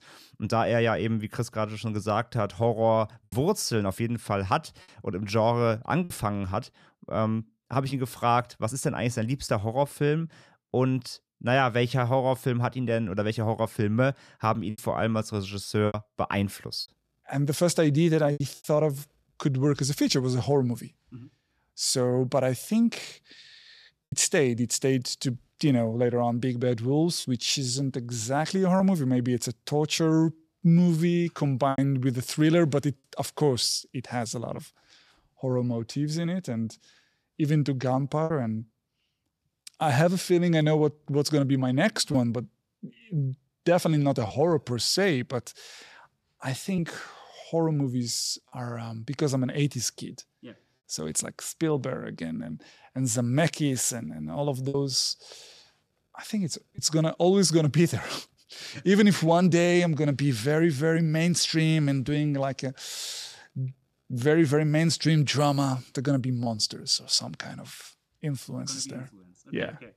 Und da er ja eben, wie Chris gerade schon gesagt hat, Horror. Wurzeln auf jeden Fall hat und im Genre angefangen hat, ähm, habe ich ihn gefragt, was ist denn eigentlich sein liebster Horrorfilm und naja, welcher Horrorfilm hat ihn denn oder welche Horrorfilme haben ihn vor allem als Regisseur beeinflusst? And the first idea that I thought of could work as a feature was a horror movie. So, but I think it stayed. It stayed to, you know, later on Big Bad Wolves, which isn't exactly a horror movie. Maybe it's a torture... movie combined with the thriller, but it of course it has a lot of horror motives in it and even to gunpowder. And I have a feeling I know what what's gonna be my next one, but definitely not a horror per se. But I think horror movies are um, because I'm an 80s kid. Yeah. So it's like Spielberg again and and Zamekis and, and all of those. I think it's it's gonna always gonna be there. Even if one day I'm going be very, very mainstream and doing like a very, very mainstream drama, there going be monsters or some kind of influences there. Influence. Okay, okay.